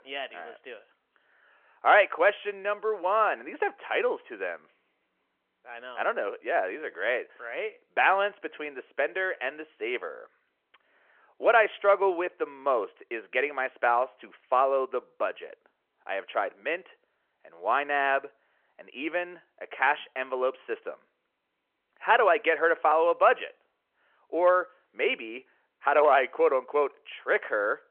Yeah, dude. All let's right. do it. All right. Question number one. These have titles to them. I know. I don't know. Yeah, these are great. Right. Balance between the spender and the saver. What I struggle with the most is getting my spouse to follow the budget. I have tried Mint and Winab. And even a cash envelope system. How do I get her to follow a budget? Or maybe how do I quote unquote trick her